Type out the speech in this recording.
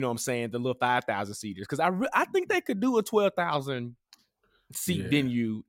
what i'm saying the little 5,000 seaters cuz I, re- I think they could do a 12,000 seat yeah.